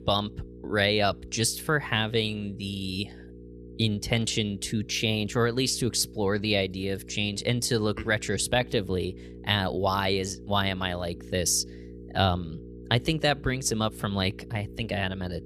bump Ray up just for having the intention to change, or at least to explore the idea of change, and to look mm-hmm. retrospectively at why is why am I like this? Um. I think that brings him up from like I think I had him at a